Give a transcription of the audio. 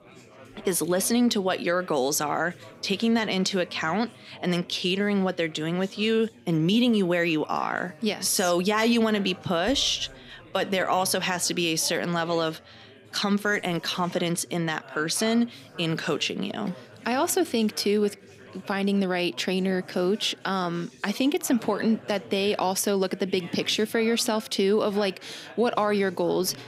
Is listening to what your goals are, taking that into account, and then catering what they're doing with you and meeting you where you are. Yes. So yeah, you want to be pushed, but there also has to be a certain level of comfort and confidence in that person in coaching you. I also think too with finding the right trainer coach um I think it's important that they also look at the big picture for yourself too of like what are your goals